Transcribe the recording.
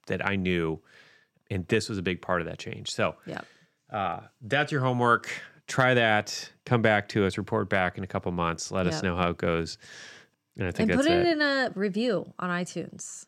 that I knew, and this was a big part of that change. So, yep. uh, that's your homework. Try that. Come back to us. Report back in a couple months. Let yep. us know how it goes. And I think and that's put it, it in a review on iTunes.